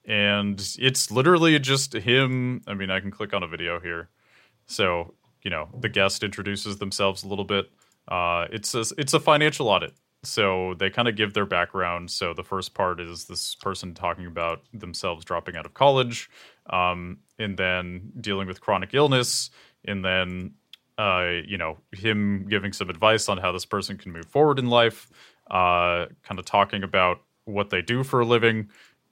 and it's literally just him i mean i can click on a video here so you know the guest introduces themselves a little bit. Uh, it's a, it's a financial audit, so they kind of give their background. So the first part is this person talking about themselves dropping out of college, um, and then dealing with chronic illness, and then uh, you know him giving some advice on how this person can move forward in life. Uh, kind of talking about what they do for a living,